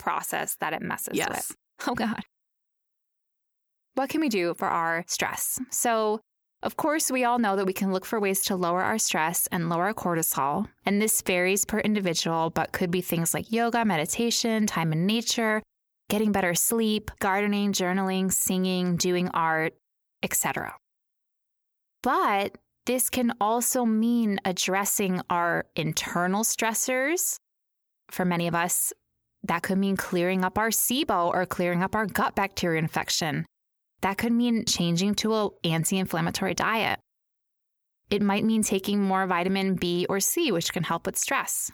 process that it messes yes. with. Oh God, what can we do for our stress? So of course we all know that we can look for ways to lower our stress and lower our cortisol and this varies per individual but could be things like yoga meditation time in nature getting better sleep gardening journaling singing doing art etc but this can also mean addressing our internal stressors for many of us that could mean clearing up our sibo or clearing up our gut bacteria infection that could mean changing to an anti inflammatory diet. It might mean taking more vitamin B or C, which can help with stress.